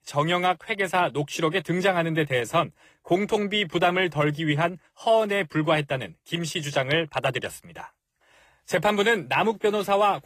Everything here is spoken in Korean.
정영학 회계사 녹취록에 등장하는 데 대해선 공통비 부담을 덜기 위한 허언에 불과했다는 김씨 주장을 받아들였습니다. 재판부는 남욱 변호사와